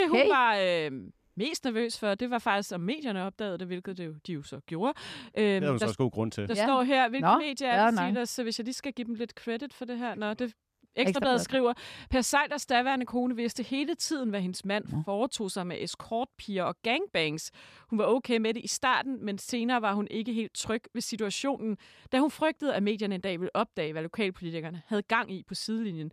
hun var hun øh, mest nervøs for. Det var faktisk om medierne opdagede det, hvilket de jo, de jo så gjorde. Det æm, havde der er også jo en så god grund til. Der ja. står her, hvilke nå, medier ja, er det, Silas, så hvis jeg lige skal give dem lidt credit for det her, når det Ekstrabladet skriver, Per Sejlers daværende kone vidste hele tiden, hvad hendes mand foretog sig med escortpiger og gangbangs. Hun var okay med det i starten, men senere var hun ikke helt tryg ved situationen, da hun frygtede, at medierne en dag ville opdage, hvad lokalpolitikerne havde gang i på sidelinjen.